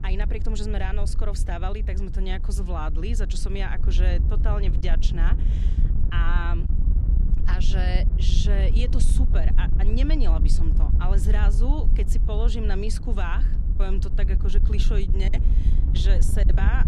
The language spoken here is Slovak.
aj napriek tomu, že sme ráno skoro vstávali, tak sme to nejako zvládli, za čo som ja akože totálne vďačná. A a že, že je to super a, a, nemenila by som to, ale zrazu, keď si položím na misku váh, poviem to tak ako, že klišoidne, že seba